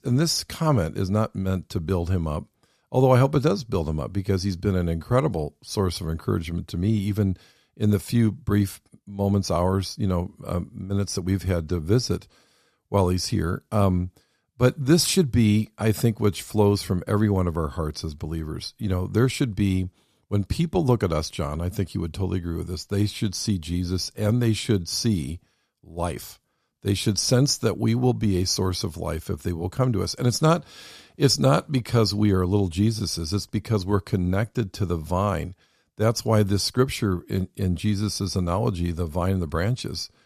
and this comment is not meant to build him up although i hope it does build him up because he's been an incredible source of encouragement to me even in the few brief moments, hours, you know, um, minutes that we've had to visit while he's here, um, but this should be, I think, which flows from every one of our hearts as believers. You know, there should be when people look at us, John. I think you would totally agree with this. They should see Jesus, and they should see life. They should sense that we will be a source of life if they will come to us. And it's not, it's not because we are little Jesuses. It's because we're connected to the vine that's why this scripture in, in jesus' analogy the vine and the branches